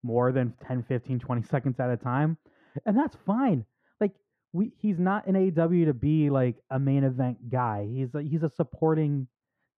more than 10, 15, 20 seconds at a time. And that's fine. Like, He's not an AW to be like a main event guy. He's he's a supporting